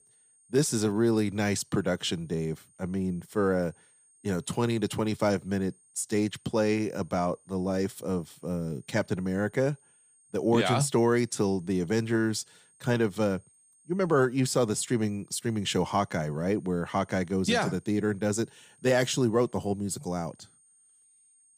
this is a really nice production, Dave. I mean, for a you know, 20 to 25 minute stage play about the life of uh, captain america the origin yeah. story till the avengers kind of uh, you remember you saw the streaming streaming show hawkeye right where hawkeye goes yeah. into the theater and does it they actually wrote the whole musical out